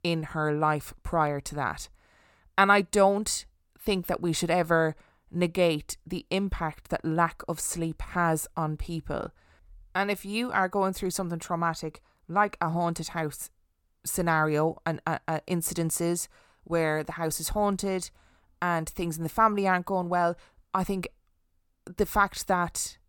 in her life prior to that. And I don't think that we should ever negate the impact that lack of sleep has on people. And if you are going through something traumatic, like a haunted house scenario and uh, uh, incidences where the house is haunted and things in the family aren't going well, I think the fact that